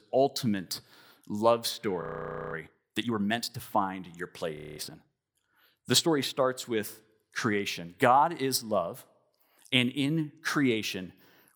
ultimate love story that you were meant to find your place in. The story starts with creation. God is love, and in creation,